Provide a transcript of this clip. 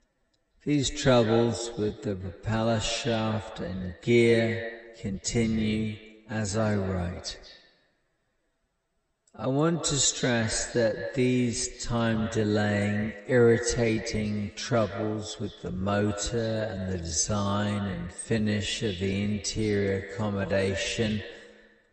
These troubles with the propeller shaft and gear continue as I write. I want to stress that these time delaying, irritating troubles with the motor and the design and finish of the interior accommodation